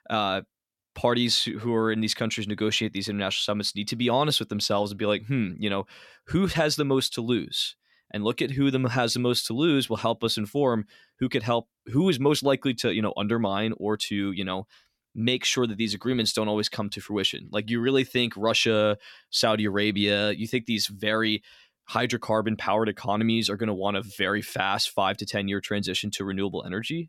parties who are in these countries negotiate these international summits need to be honest with themselves and be like hmm you know who has the most to lose and look at who the, has the most to lose will help us inform who could help who is most likely to you know undermine or to you know make sure that these agreements don't always come to fruition like you really think russia saudi arabia you think these very hydrocarbon powered economies are going to want a very fast five to ten year transition to renewable energy